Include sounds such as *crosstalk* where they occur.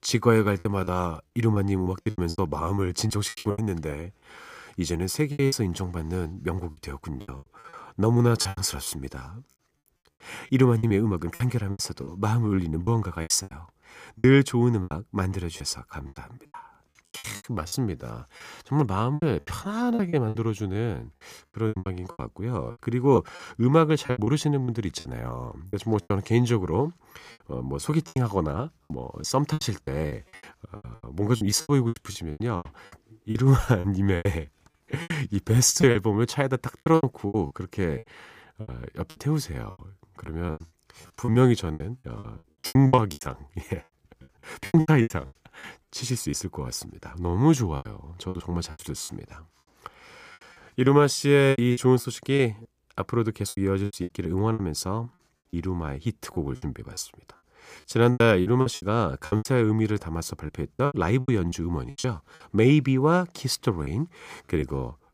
직화에 갈 때마다 이루마님 음악 들으면서 마음을 진정시키곤 했는데, 이제는 세계에서 인정받는 명곡이 되었군요. 너무나 자랑스럽습니다. 이루마님의 음악은 간결하면서도 마음을 울리는 무언가가 있어요. 늘 좋은 음악 만들어주셔서 감사합니다. 맞습니다. 정말 마음을 편안하게 만들어주는 그런 음악인 것 같고요. 그리고 음악을 잘 모르시는 분들 이 있잖아요. 근데 저뭐 저는 개인적으로 어뭐 소개팅하거나 뭐 썸타실 때어 뭔가 좀 있어 보이고 싶으시면요 이루한님의 이 베스트 앨범을 차에다 탁 틀어놓고 그렇게 어 옆에 태우세요. 그러면 분명히 저는 어 중박 이상, *laughs* 평타 이상. 치실 수 있을 것 같습니다. 너무 좋아요. 저도 정말 자주 듣습니다. 이루마 씨의 이 좋은 소식이 앞으로도 계속 이어질 수 있기를 응원하면서 이루마의 히트곡을 준비해봤습니다. 지난달 이루마 씨가 감사의 의미를 담아서 발표했던 라이브 연주 음원이죠. Maybe와 Kiss the Rain 그리고